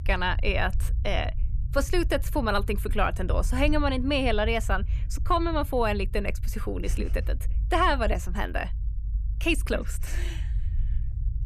är att eh, på slutet får man allting förklarat ändå, så hänger man inte med hela resan så kommer man få en liten exposition i slutet. Det här var det som hände. Case closed!